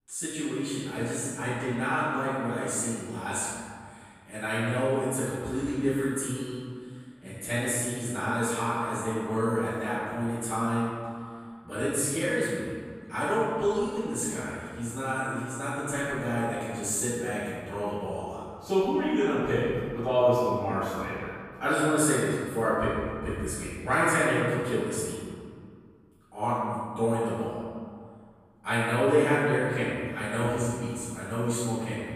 situation. I just I did not like what I seen last year. And I know it's a completely different team, and Tennessee's not as hot as they were at that point in time, but it scares me. I don't believe in this guy. He's not he's not the type of guy that can just sit back and throw the ball a lot. So who are you gonna pick with all this Lamar slander? I just want to say this before I pick pick this game. Ryan Tannehill can kill this team on throwing the ball. I know they have Derrick Henry. I know he's a beast. I know he's smoke Henry.